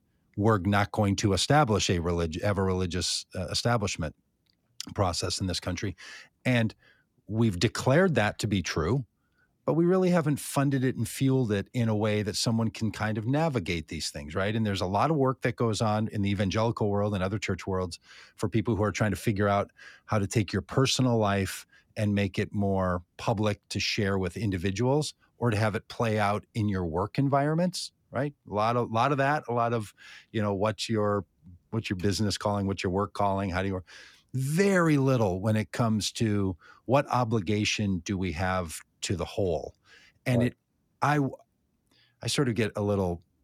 we're not going to establish a religion, ever religious uh, establishment process in this country. And we've declared that to be true, but we really haven't funded it and fueled it in a way that someone can kind of navigate these things, right? And there's a lot of work that goes on in the evangelical world and other church worlds for people who are trying to figure out how to take your personal life and make it more public to share with individuals or to have it play out in your work environments right a lot of a lot of that a lot of you know what's your what's your business calling what's your work calling how do you work very little when it comes to what obligation do we have to the whole and right. it i i sort of get a little